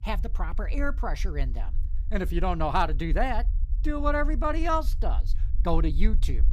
have the proper air pressure in them. And if you don't know how to do that, do what everybody else does go to YouTube,